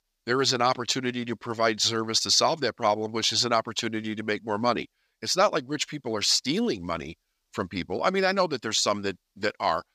there is an opportunity to provide service to solve that problem, which is an opportunity to make more money. It's not like rich people are stealing money from people. I mean, I know that there's some that, that are,